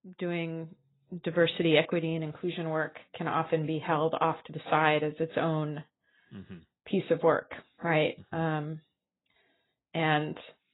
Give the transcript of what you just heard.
doing diversity, equity, and inclusion work can often be held off to the side as its own mm-hmm. piece of work. Right. Mm-hmm. Um, and